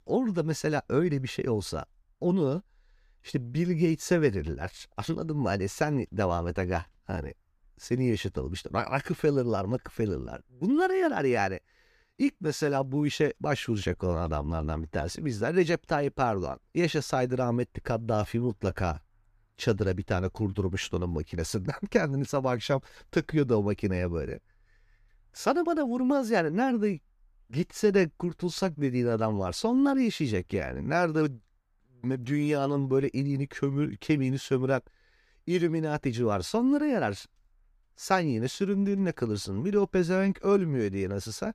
Orada mesela öyle bir şey olsa onu işte Bill Gates'e verirler. Anladın mı? Hani sen devam et aga. Hani seni yaşatalım işte. Rockefeller'lar, Rockefeller'lar. Bunlara yarar yani. İlk mesela bu işe başvuracak olan adamlardan bir tanesi bizler. Recep Tayyip Erdoğan. Yaşasaydı rahmetli Kaddafi mutlaka çadıra bir tane kurdurmuştu onun makinesinden. Kendini sabah akşam takıyordu o makineye böyle. Sana bana vurmaz yani. Nerede gitse de kurtulsak dediğin adam var. Sonlar yaşayacak yani. Nerede dünyanın böyle elini kömür kemiğini sömüren iriminatici var. Sonlara yarar. Sen yine süründüğünle kalırsın. Bir de o pezevenk ölmüyor diye nasılsa.